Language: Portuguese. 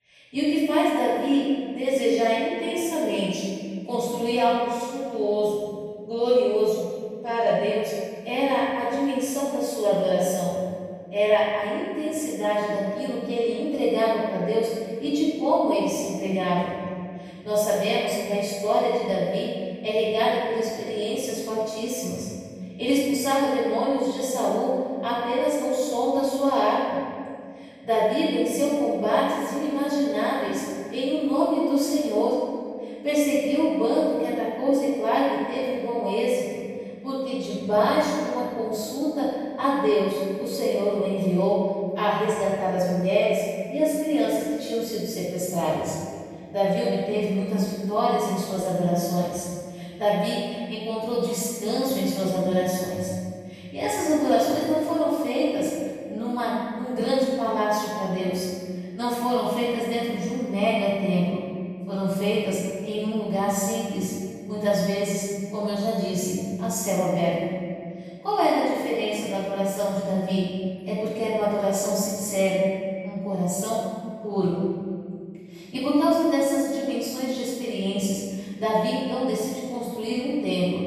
E o que faz Davi desejar intensamente construir algo suntuoso, glorioso para Deus era a dimensão da sua adoração, era a intensidade daquilo que ele entregava para Deus e de como ele se entregava. Nós sabemos que a história de Davi é regada por experiências fortíssimas. Ele expulsava demônios de Saul apenas ao som da sua harpa. Davi venceu combates inimagináveis em o um nome do Senhor. Perseguiu o bando que atacou Ziclague e teve bom êxito, porque debaixo de uma consulta a Deus, o Senhor o enviou a resgatar as mulheres e as crianças que tinham sido sequestradas. Davi obteve muitas vitórias em suas adorações. Davi encontrou descanso em suas adorações. E essas adorações não foram feitas numa, num grande palácio para Deus. Não foram feitas dentro de um mega templo. Foram feitas em um lugar simples. Muitas vezes, como eu já disse, a céu aberto. Qual era a diferença da adoração de Davi? É porque era uma adoração sincera. Um coração puro. E por causa dessas dimensões de experiências, Davi então decide construir um templo.